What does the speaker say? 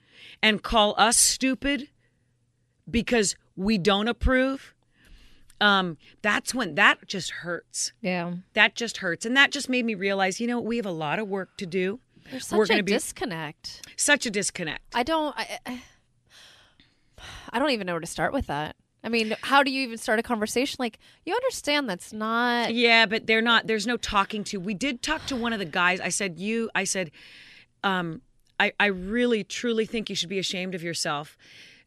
and call us stupid because. We don't approve. Um, that's when that just hurts. Yeah, that just hurts, and that just made me realize, you know, we have a lot of work to do. We're There's such We're gonna a be- disconnect. Such a disconnect. I don't. I, I don't even know where to start with that. I mean, how do you even start a conversation? Like, you understand that's not. Yeah, but they're not. There's no talking to. We did talk to one of the guys. I said, "You." I said, um, I, "I really, truly think you should be ashamed of yourself."